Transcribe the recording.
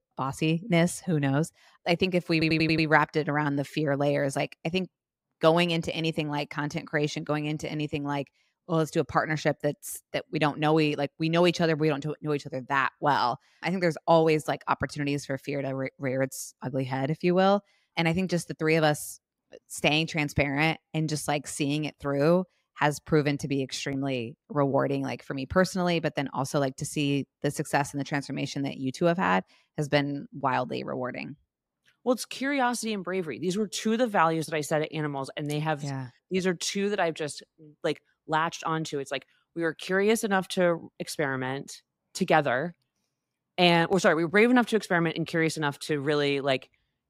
bossiness. Who knows? I think if we wrapped it around the fear layers, like I think going into anything like content creation, going into anything like. Well, let's do a partnership that's that we don't know. We like we know each other, but we don't know each other that well. I think there's always like opportunities for fear to re- rear its ugly head, if you will. And I think just the three of us staying transparent and just like seeing it through has proven to be extremely rewarding, like for me personally. But then also like to see the success and the transformation that you two have had has been wildly rewarding. Well, it's curiosity and bravery. These were two of the values that I set at Animals, and they have. Yeah. These are two that I've just like. Latched onto. It's like we were curious enough to experiment together, and we're sorry. We were brave enough to experiment and curious enough to really like,